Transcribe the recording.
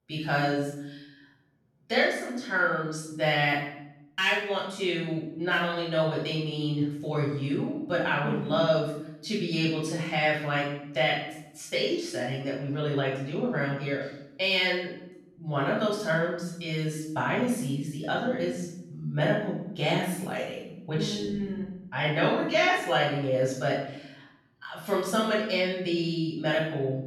because there's some terms that i want to not only know what they mean for you but i would mm-hmm. love to be able to have like that stage setting that we really like to do around here and one of those terms is biases the other is medical gaslighting which mm-hmm. i know what gaslighting is but from someone in the medical